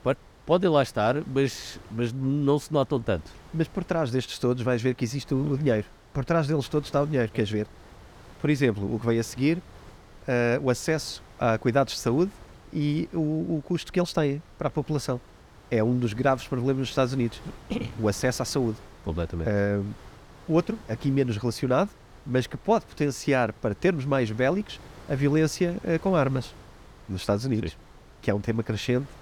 Podem lá estar, mas, mas não se notam tanto. Mas por trás destes todos vais ver que existe o, okay. o dinheiro. Por trás deles todos está o dinheiro, queres ver? Por exemplo, o que vem a seguir, uh, o acesso a cuidados de saúde e o, o custo que eles têm para a população. É um dos graves problemas nos Estados Unidos. o acesso à saúde. Completamente. Uh, outro, aqui menos relacionado, mas que pode potenciar para termos mais bélicos, a violência uh, com armas nos Estados Unidos, Sim. que é um tema crescente.